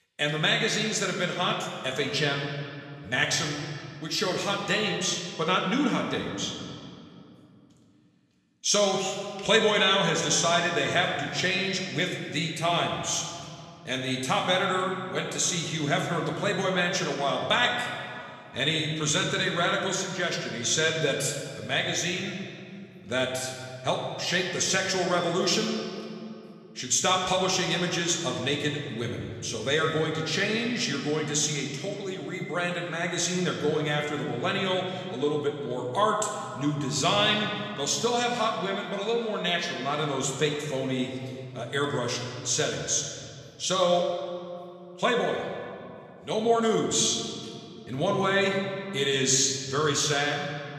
And the magazines that have been hot FHM, Maxim, which showed hot dames, but not nude hot dames. So, Playboy now has decided they have to change with the times. And the top editor went to see Hugh Hefner at the Playboy Mansion a while back, and he presented a radical suggestion. He said that. The magazine that helped shape the sexual revolution should stop publishing images of naked women. So they are going to change. You're going to see a totally rebranded magazine. They're going after the millennial, a little bit more art, new design. They'll still have hot women, but a little more natural, not in those fake, phony, uh, airbrushed settings. So, Playboy, no more nudes. In one way, it is very sad